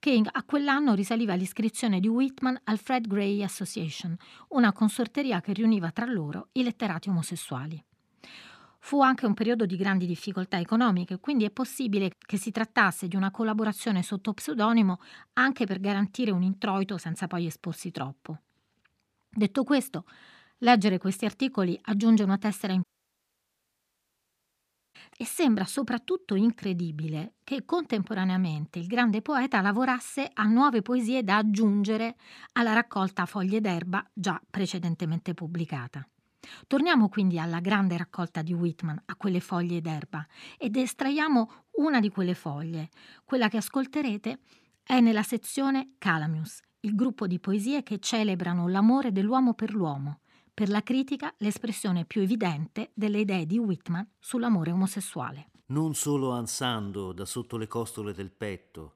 che a quell'anno risaliva l'iscrizione di Whitman al Fred Gray Association, una consorteria che riuniva tra loro i letterati omosessuali. Fu anche un periodo di grandi difficoltà economiche, quindi è possibile che si trattasse di una collaborazione sotto pseudonimo anche per garantire un introito senza poi esporsi troppo. Detto questo, leggere questi articoli aggiunge una tessera in E sembra soprattutto incredibile che contemporaneamente il grande poeta lavorasse a nuove poesie da aggiungere alla raccolta Foglie d'Erba già precedentemente pubblicata. Torniamo quindi alla grande raccolta di Whitman, a quelle Foglie d'Erba, ed estraiamo una di quelle foglie. Quella che ascolterete è nella sezione Calamus. Il gruppo di poesie che celebrano l'amore dell'uomo per l'uomo, per la critica l'espressione più evidente delle idee di Whitman sull'amore omosessuale. Non solo ansando da sotto le costole del petto,